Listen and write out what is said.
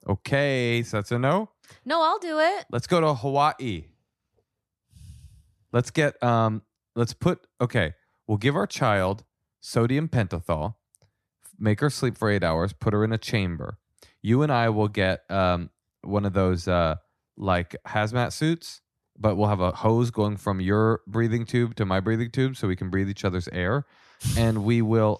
Okay, so that's a no. No, I'll do it. Let's go to Hawaii. Let's get um. Let's put. Okay, we'll give our child sodium pentothal, f- make her sleep for eight hours, put her in a chamber. You and I will get um, one of those uh, like hazmat suits, but we'll have a hose going from your breathing tube to my breathing tube so we can breathe each other's air. And we will